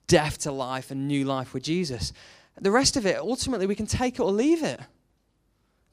death to life and new life with Jesus. The rest of it, ultimately, we can take it or leave it.